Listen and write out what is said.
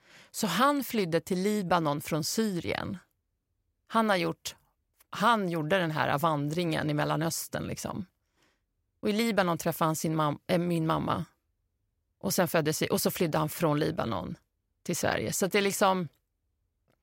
Så han flydde till Libanon från Syrien. Han har gjort... Han gjorde den här vandringen i Mellanöstern. Liksom. Och I Libanon träffade han sin mam, äh, min mamma. Och sen föddes och så flydde han från Libanon till Sverige. Så det är liksom...